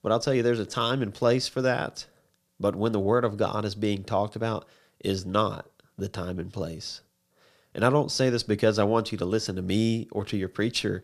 But I'll tell you, there's a time and place for that. But when the Word of God is being talked about is not the time and place. And I don't say this because I want you to listen to me or to your preacher.